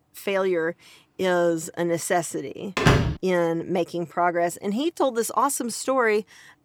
failure is a necessity in making progress. And he told this awesome story